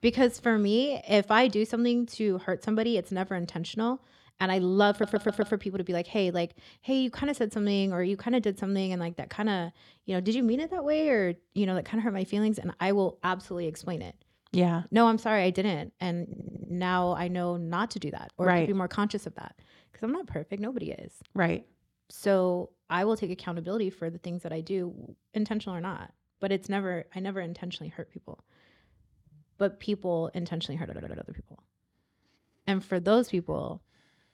Because for me, if I do something to hurt somebody, it's never intentional. And I love for people to be like, hey, like, hey, you kind of said something or you kind of did something and like that kind of, you know, did you mean it that way or, you know, that kind of hurt my feelings? And I will absolutely explain it. Yeah. No, I'm sorry, I didn't. And now I know not to do that or to right. be more conscious of that. Cause I'm not perfect. Nobody is. Right. So I will take accountability for the things that I do, intentional or not. But it's never, I never intentionally hurt people. But people intentionally hurt other people. And for those people,